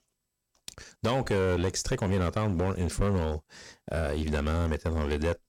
Donc, euh, l'extrait qu'on vient d'entendre, Born Infernal, euh, évidemment, mettait en vedette